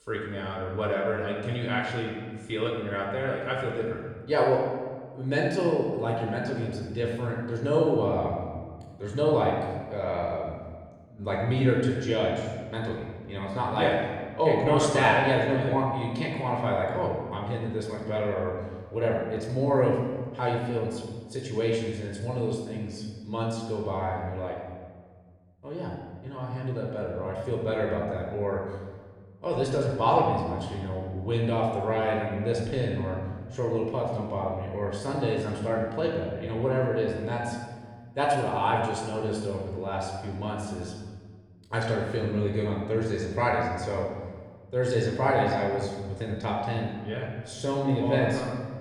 freaking out or whatever? Like, can you actually feel it when you're out there? Like, I feel different. Yeah, well, mental, like your mental game's a different. There's no um, there's no like um like meter to judge mental game. You know, it's not like yeah oh no stat it. yeah there's no yeah. Quant- you can't quantify like oh i'm hitting it this much better or whatever it's more of how you feel in situations and it's one of those things months go by and you're like oh yeah you know i handle that better or i feel better about that or oh this doesn't bother me as much or, you know wind off the ride right on this pin or short little putts don't bother me or sundays i'm starting to play better you know whatever it is and that's that's what i've just noticed over the last few months is I started feeling really good on Thursdays and Fridays. And so Thursdays and Fridays, I was within the top ten yeah. So many events. The